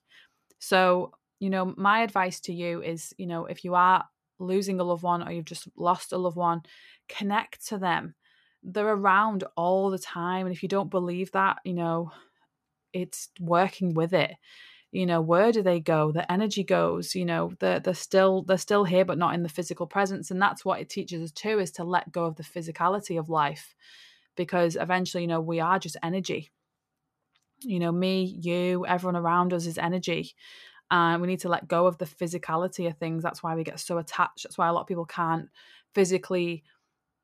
so you know my advice to you is you know if you are losing a loved one or you've just lost a loved one connect to them they're around all the time and if you don't believe that you know it's working with it you know where do they go the energy goes you know they they're still they're still here but not in the physical presence and that's what it teaches us too is to let go of the physicality of life because eventually you know we are just energy you know me you everyone around us is energy and uh, we need to let go of the physicality of things. That's why we get so attached. That's why a lot of people can't physically